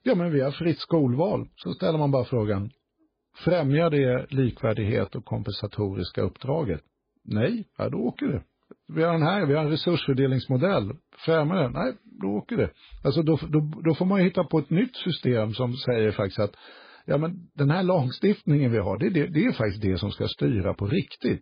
ja, fritt skolval. Så ställer man bara frågan, främjar det likvärdighet och kompensatoriska uppdraget? Nej, ja då åker det. Vi har en, en resursfördelningsmodell, främre? Nej, då åker det. Alltså då, då, då får man hitta på ett nytt system som säger faktiskt att ja, men den här lagstiftningen vi har, det, det, det är faktiskt det som ska styra på